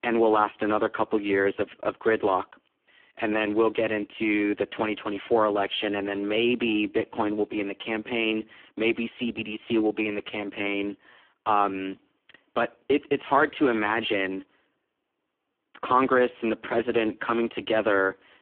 and will last another couple years of, of gridlock. And then we'll get into the 2024 election, and then maybe Bitcoin will be in the campaign, maybe CBDC will be in the campaign. Um, but it, it's hard to imagine, Congress and the president coming together